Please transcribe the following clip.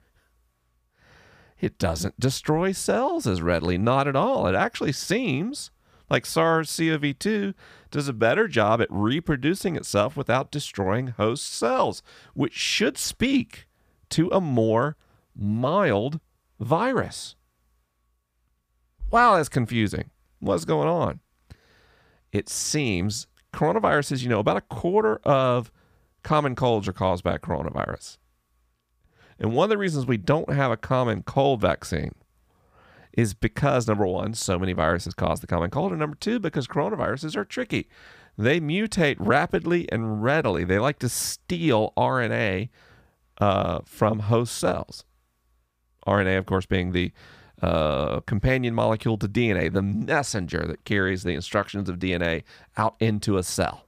It doesn't destroy cells as readily, not at all. It actually seems. Like SARS CoV 2 does a better job at reproducing itself without destroying host cells, which should speak to a more mild virus. Wow, that's confusing. What's going on? It seems coronaviruses, you know, about a quarter of common colds are caused by coronavirus. And one of the reasons we don't have a common cold vaccine. Is because number one, so many viruses cause the common cold. And number two, because coronaviruses are tricky. They mutate rapidly and readily. They like to steal RNA uh, from host cells. RNA, of course, being the uh, companion molecule to DNA, the messenger that carries the instructions of DNA out into a cell.